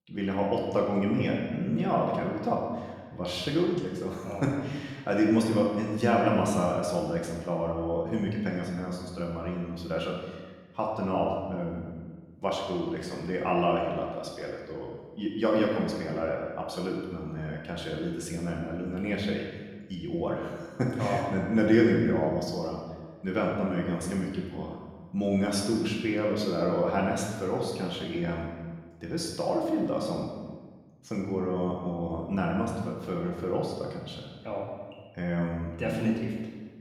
Vill ni ha åtta gånger mer? Ja, det kan vi ta. Varsågod liksom. ja. Det måste ju vara en jävla massa sålda exemplar och hur mycket pengar som helst som strömmar in och så, där. så att Hatten av, varsågod liksom. Det, alla har hyllat det här spelet och jag, jag kommer spela det, absolut, men kanske lite senare när det lugnar ner sig i år. Ja. När, när det nu blir av och sådär. Nu väntar man ju ganska mycket på många storspel och sådär och härnäst för oss kanske är det är väl Starfield då, som, som går och, och närmast för, för, för oss då, kanske? Ja, um, definitivt.